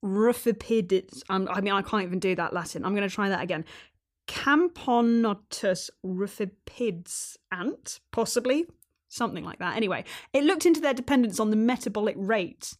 rufipidis. Um, I mean, I can't even do that, Latin. I'm going to try that again. Camponotus rufipidis ant, possibly. Something like that. Anyway, it looked into their dependence on the metabolic rate